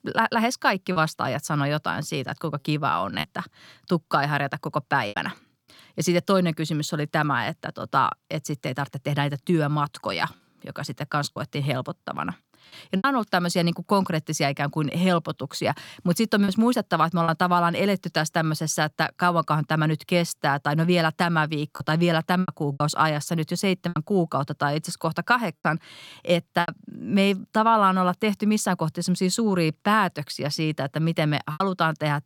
lähes kaikki vastaajat sanoi jotain siitä, että kuinka kiva on, että tukka ei harjata koko päivänä. Ja sitten toinen kysymys oli tämä, että, tota, että sitten ei tarvitse tehdä näitä työmatkoja, joka sitten kans helpottavana. Ja nämä on olleet niin konkreettisia ikään kuin helpotuksia. Mutta sitten on myös muistettava, että me ollaan tavallaan eletty tässä tämmöisessä, että kauankohan tämä nyt kestää, tai no vielä tämä viikko, tai vielä tämä kuukausi ajassa, nyt jo seitsemän kuukautta, tai itse asiassa kohta kahdeksan. Että me ei tavallaan olla tehty missään kohtaa semmoisia suuria päätöksiä siitä, että miten me halutaan tehdä